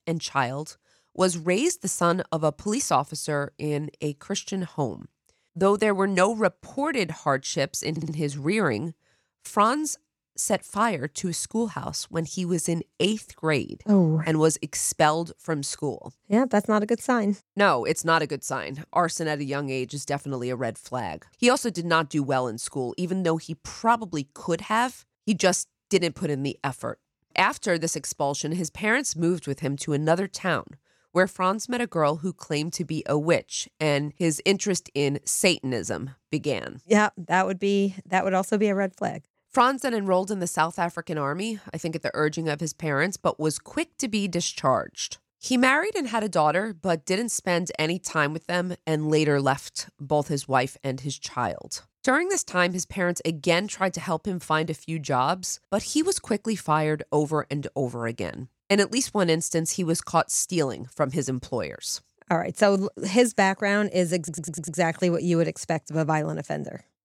and child, was raised the son of a police officer in a Christian home. Though there were no reported hardships in his rearing, Franz set fire to a schoolhouse when he was in 8th grade oh. and was expelled from school. Yeah, that's not a good sign. No, it's not a good sign. Arson at a young age is definitely a red flag. He also did not do well in school even though he probably could have. He just didn't put in the effort. After this expulsion, his parents moved with him to another town where Franz met a girl who claimed to be a witch and his interest in satanism began. Yeah, that would be that would also be a red flag. Franz then enrolled in the South African Army, I think at the urging of his parents, but was quick to be discharged. He married and had a daughter, but didn't spend any time with them and later left both his wife and his child. During this time, his parents again tried to help him find a few jobs, but he was quickly fired over and over again. In at least one instance, he was caught stealing from his employers. All right, so his background is exactly what you would expect of a violent offender.